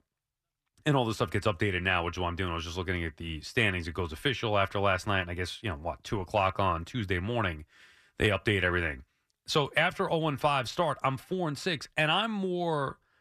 And all this stuff gets updated now, which is what I'm doing. I was just looking at the standings. It goes official after last night. And I guess, you know, what, two o'clock on Tuesday morning, they update everything. So after 0 5 start, I'm four and six. And I'm more,